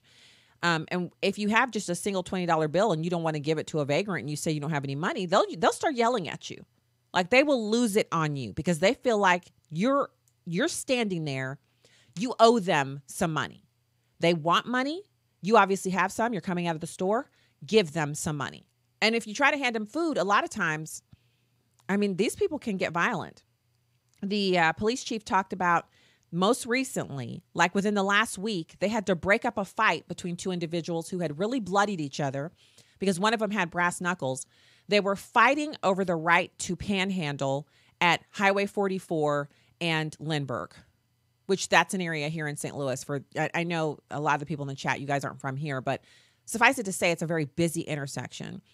Um, and if you have just a single $20 bill and you don't want to give it to a vagrant and you say you don't have any money, they'll, they'll start yelling at you like they will lose it on you because they feel like you're you're standing there you owe them some money they want money you obviously have some you're coming out of the store give them some money and if you try to hand them food a lot of times i mean these people can get violent the uh, police chief talked about most recently like within the last week they had to break up a fight between two individuals who had really bloodied each other because one of them had brass knuckles they were fighting over the right to panhandle at Highway 44 and Lindbergh, which that's an area here in St. Louis for I know a lot of the people in the chat, you guys aren't from here, but suffice it to say, it's a very busy intersection